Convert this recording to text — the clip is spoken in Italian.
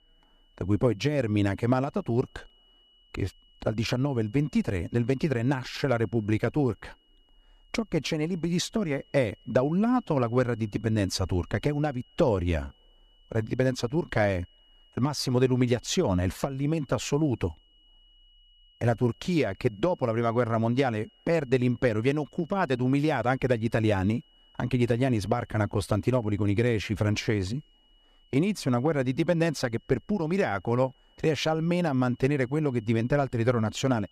da cui poi germina Kemalata Turk, che dal 19 al 23, nel 23 nasce la Repubblica turca. Ciò che c'è nei libri di storia è, da un lato, la guerra di indipendenza turca, che è una vittoria. La guerra di indipendenza turca è il massimo dell'umiliazione, è il fallimento assoluto. È la Turchia che, dopo la prima guerra mondiale, perde l'impero, viene occupata ed umiliata anche dagli italiani. Anche gli italiani sbarcano a Costantinopoli con i greci, i francesi. Inizia una guerra di indipendenza che, per puro miracolo, riesce almeno a mantenere quello che diventerà il territorio nazionale,